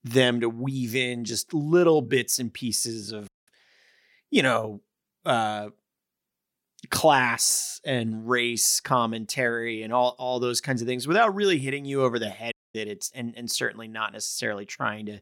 them to weave in just little bits and pieces of you know uh class and race commentary and all all those kinds of things without really hitting you over the head with it it's and and certainly not necessarily trying to